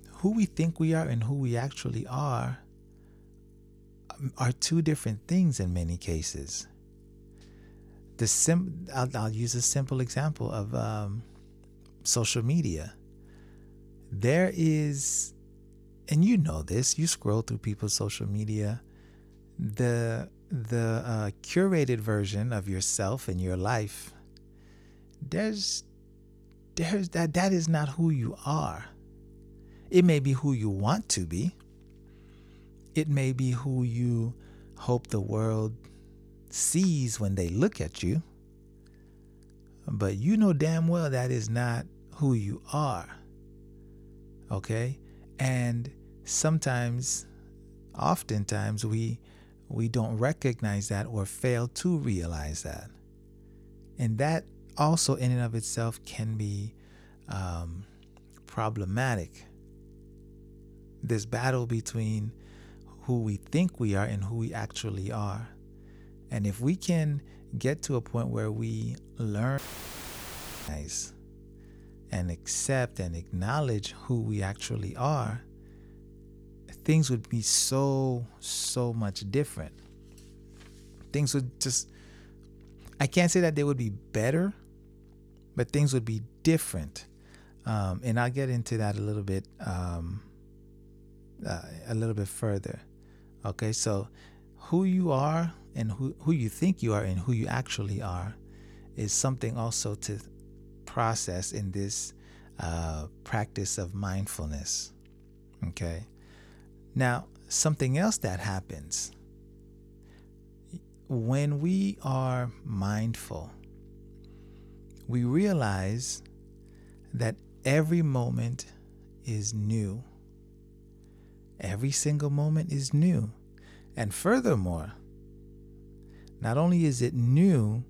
Who we think we are and who we actually are um, are two different things in many cases. The sim- I'll, I'll use a simple example of um, social media. There is, and you know this, you scroll through people's social media, the, the uh, curated version of yourself and your life there's there's that that is not who you are it may be who you want to be it may be who you hope the world sees when they look at you but you know damn well that is not who you are okay and sometimes oftentimes we we don't recognize that or fail to realize that and that, also, in and of itself, can be um, problematic. This battle between who we think we are and who we actually are. And if we can get to a point where we learn recognize and accept and acknowledge who we actually are, things would be so, so much different. Things would just, I can't say that they would be better but things would be different um, and i'll get into that a little bit um, uh, a little bit further okay so who you are and who, who you think you are and who you actually are is something also to process in this uh, practice of mindfulness okay now something else that happens when we are mindful we realize that every moment is new. Every single moment is new. And furthermore, not only is it new,